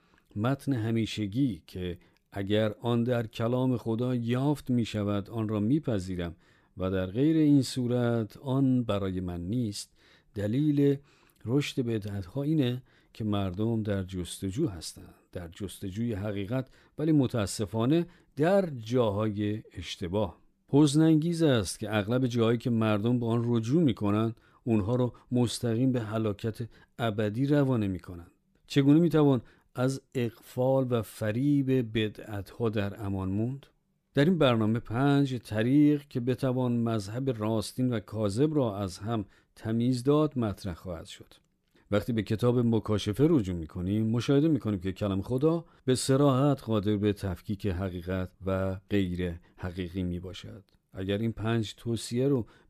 متن همیشگی که اگر آن در کلام خدا یافت می شود آن را می پذیرم و در غیر این صورت آن برای من نیست دلیل رشد بدعت اینه که مردم در جستجو هستند در جستجوی حقیقت ولی متاسفانه در جاهای اشتباه حزن انگیز است که اغلب جاهایی که مردم به آن رجوع می کنند اونها را مستقیم به هلاکت ابدی روانه می کنند چگونه می توان از اقفال و فریب بدعت ها در امان موند در این برنامه پنج طریق که بتوان مذهب راستین و کاذب را از هم تمیز داد مطرح خواهد شد وقتی به کتاب مکاشفه رجوع میکنیم مشاهده میکنیم که کلم خدا به سراحت قادر به تفکیک حقیقت و غیر حقیقی میباشد اگر این پنج توصیه رو